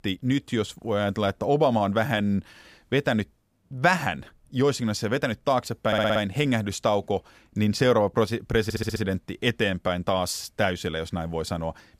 nyt jos voi ajatella, että Obama on vähän vetänyt vähän, Joissakin se vetänyt taaksepäin, hengähdystauko, niin seuraava presidentti eteenpäin taas täysillä, jos näin voi sanoa.